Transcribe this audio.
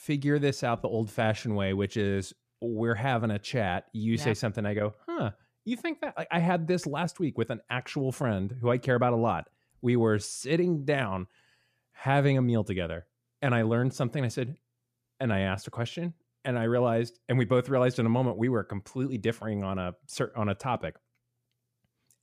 figure this out the old fashioned way which is we're having a chat. You yeah. say something. I go, huh? You think that like, I had this last week with an actual friend who I care about a lot. We were sitting down, having a meal together, and I learned something. I said, and I asked a question, and I realized, and we both realized in a moment we were completely differing on a certain on a topic,